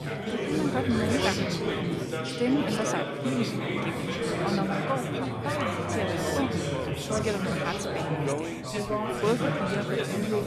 Det kan man godt nogle gange. Stemmen ændrer sig jo hele livet igennem, og når man går fra barn til at være ung, så sker der noget ret spændende med stemmen. Både for piger og for drenge,